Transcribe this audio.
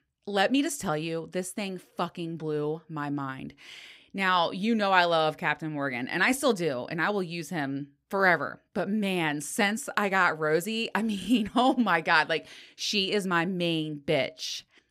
Let me just tell you, this thing fucking blew my mind. Now, you know, I love Captain Morgan and I still do, and I will use him forever. But man, since I got Rosie, I mean, oh my God, like she is my main bitch.